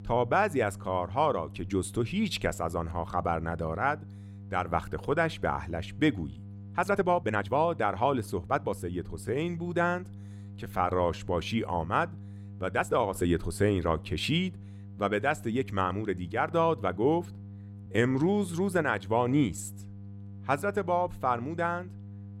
تا بعضی از کارها را که جز تو هیچ کس از آنها خبر ندارد در وقت خودش به اهلش بگویی حضرت باب به نجوا در حال صحبت با سید حسین بودند که فراش باشی آمد و دست آقا سید حسین را کشید و به دست یک معمور دیگر داد و گفت امروز روز نجوا نیست حضرت باب فرمودند